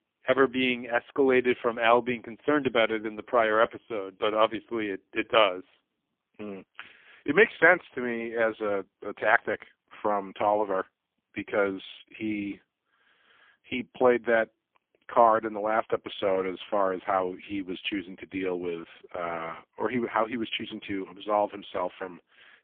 Ever being escalated from Al being concerned about it in the prior episode, but obviously it, it does. Mm. It makes sense to me as a, a tactic from Tolliver because he he played that card in the last episode as far as how he was choosing to deal with uh, or he, how he was choosing to absolve himself from